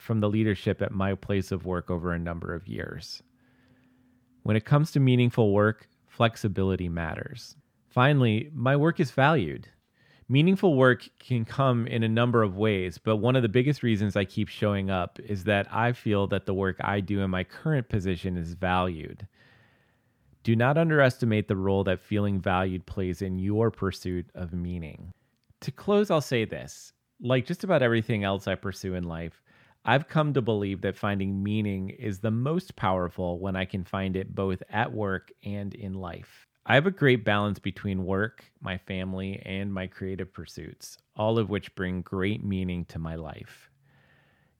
from the leadership at my place of work over a number of years. When it comes to meaningful work, flexibility matters. Finally, my work is valued. Meaningful work can come in a number of ways, but one of the biggest reasons I keep showing up is that I feel that the work I do in my current position is valued. Do not underestimate the role that feeling valued plays in your pursuit of meaning. To close, I'll say this like just about everything else I pursue in life, I've come to believe that finding meaning is the most powerful when I can find it both at work and in life. I have a great balance between work, my family, and my creative pursuits, all of which bring great meaning to my life.